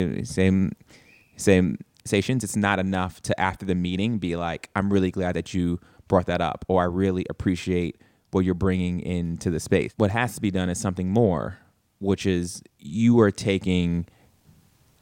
same same it's not enough to after the meeting be like, I'm really glad that you brought that up, or I really appreciate what you're bringing into the space. What has to be done is something more, which is you are taking